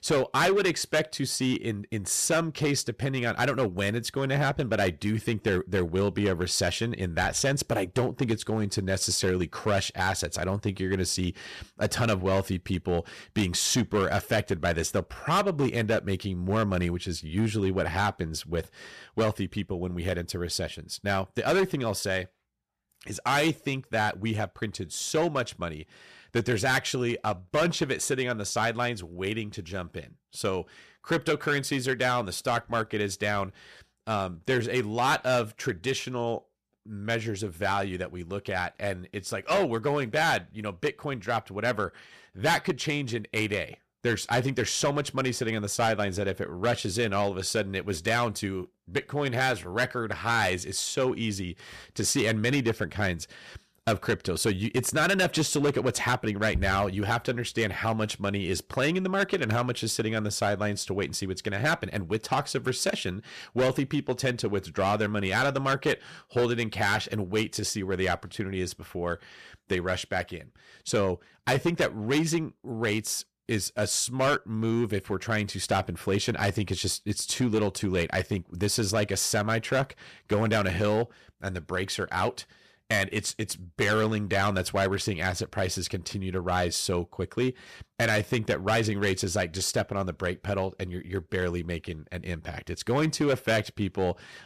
So I would expect to see in in some case depending on I don't know when it's going to happen but I do think there there will be a recession in that sense but I don't think it's going to necessarily crush assets. I don't think you're going to see a ton of wealthy people being super affected by this. They'll probably end up making more money which is usually what happens with wealthy people when we head into recessions. Now, the other thing I'll say is I think that we have printed so much money that there's actually a bunch of it sitting on the sidelines waiting to jump in. So cryptocurrencies are down, the stock market is down. Um, there's a lot of traditional measures of value that we look at, and it's like, oh, we're going bad. You know, Bitcoin dropped whatever. That could change in a day. There's, I think, there's so much money sitting on the sidelines that if it rushes in, all of a sudden it was down to Bitcoin has record highs. It's so easy to see, and many different kinds. Of crypto. So you it's not enough just to look at what's happening right now. You have to understand how much money is playing in the market and how much is sitting on the sidelines to wait and see what's gonna happen. And with talks of recession, wealthy people tend to withdraw their money out of the market, hold it in cash, and wait to see where the opportunity is before they rush back in. So I think that raising rates is a smart move if we're trying to stop inflation. I think it's just it's too little too late. I think this is like a semi-truck going down a hill and the brakes are out. And it's, it's barreling down. That's why we're seeing asset prices continue to rise so quickly. And I think that rising rates is like just stepping on the brake pedal and you're, you're barely making an impact. It's going to affect people,